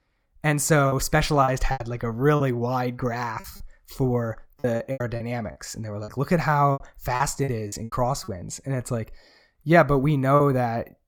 and so Specialized had like a really wide graph for. The aerodynamics, and they were like, Look at how fast it is in crosswinds. And it's like, Yeah, but we know that